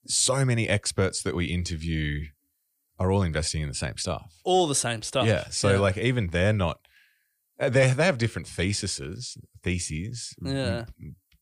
so many experts that we interview are all investing in the same stuff. All the same stuff. Yeah. So, yeah. like, even they're not, they're, they have different thesises, theses, theses, yeah.